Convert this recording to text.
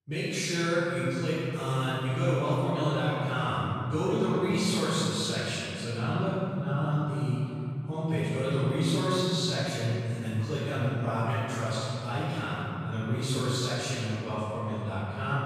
make sure you click on, you go to wealthformula.com, go to the resources section. So not on the, not on the, homepage, go to the resources section and then click on the provident trust icon on the resource section of wealthformula.com